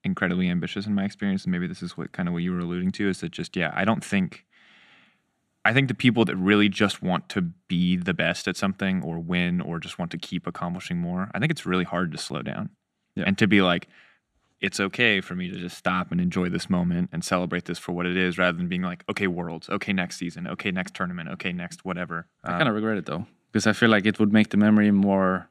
incredibly ambitious in my experience. And maybe this is what kind of what you were alluding to is that just, yeah, I don't think, I think the people that really just want to be the best at something or win or just want to keep accomplishing more, I think it's really hard to slow down yeah. and to be like, it's okay for me to just stop and enjoy this moment and celebrate this for what it is, rather than being like, "Okay, world. Okay, next season. Okay, next tournament. Okay, next whatever." Uh, I kind of regret it though, because I feel like it would make the memory more